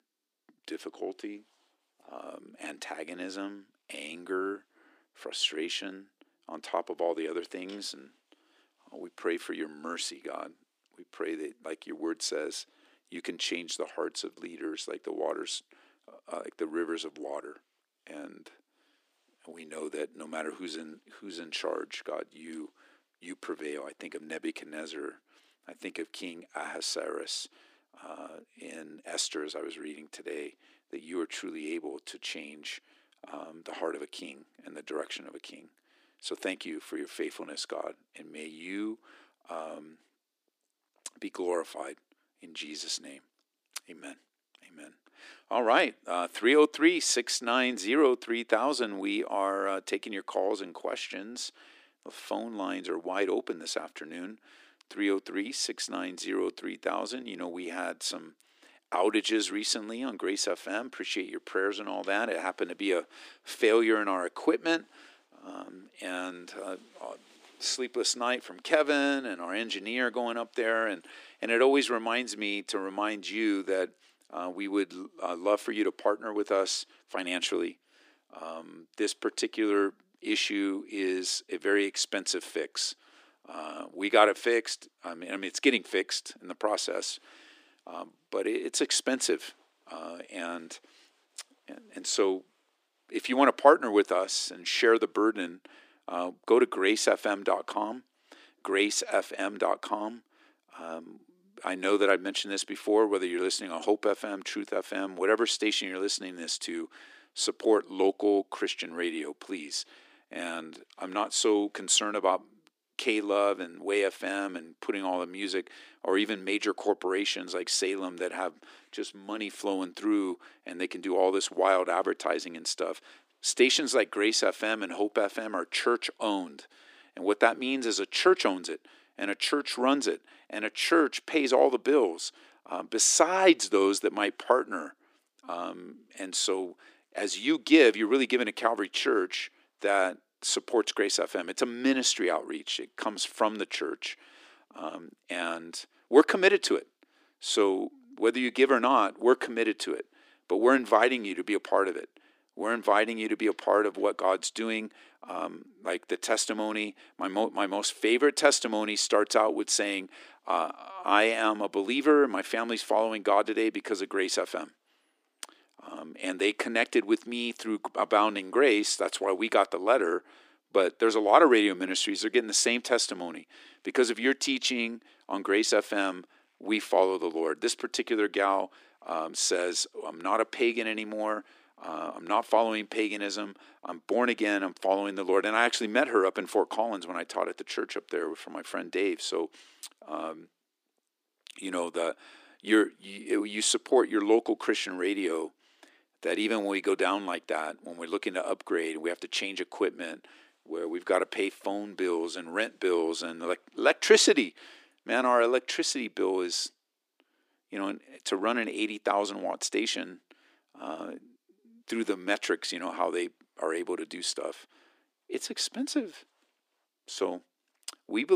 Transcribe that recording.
difficulty, um, antagonism, anger, frustration, on top of all the other things, and uh, we pray for your mercy, God. We pray that, like your Word says, you can change the hearts of leaders, like the waters, uh, like the rivers of water, and we know that no matter who's in, who's in charge, God, you, you prevail. I think of Nebuchadnezzar. I think of King Ahasuerus uh, in Esther, as I was reading today, that you are truly able to change um, the heart of a king and the direction of a king. So thank you for your faithfulness, God, and may you um, be glorified in Jesus' name. Amen. Amen. All right. 303 uh, 690 We are uh, taking your calls and questions. The phone lines are wide open this afternoon. 303 690 You know, we had some outages recently on Grace FM. Appreciate your prayers and all that. It happened to be a failure in our equipment um, and uh, a sleepless night from Kevin and our engineer going up there. and And it always reminds me to remind you that. Uh, we would uh, love for you to partner with us financially. Um, this particular issue is a very expensive fix. Uh, we got it fixed. I mean, I mean, it's getting fixed in the process, um, but it, it's expensive, uh, and and so if you want to partner with us and share the burden, uh, go to gracefm.com. Gracefm.com. Um, I know that I've mentioned this before whether you're listening on Hope FM, Truth FM, whatever station you're listening this to, support local Christian radio please. And I'm not so concerned about K-Love and Way FM and putting all the music or even major corporations like Salem that have just money flowing through and they can do all this wild advertising and stuff. Stations like Grace FM and Hope FM are church owned. And what that means is a church owns it and a church runs it. And a church pays all the bills uh, besides those that might partner, um, and so as you give, you're really giving to Calvary Church that supports Grace FM. It's a ministry outreach; it comes from the church, um, and we're committed to it. So whether you give or not, we're committed to it. But we're inviting you to be a part of it. We're inviting you to be a part of what God's doing. Um, like the testimony, my mo- my most favorite testimony starts out with saying. Uh, I am a believer. My family's following God today because of Grace FM. Um, and they connected with me through Abounding Grace. That's why we got the letter. But there's a lot of radio ministries. They're getting the same testimony. Because of your teaching on Grace FM, we follow the Lord. This particular gal um, says, I'm not a pagan anymore. Uh, I'm not following paganism. I'm born again. I'm following the Lord. And I actually met her up in Fort Collins when I taught at the church up there for my friend Dave. So, um, you know, the, you're, you you support your local Christian radio. That even when we go down like that, when we're looking to upgrade, we have to change equipment, where we've got to pay phone bills and rent bills and ele- electricity. Man, our electricity bill is, you know, to run an 80,000 watt station uh, through the metrics, you know, how they are able to do stuff, it's expensive. So. We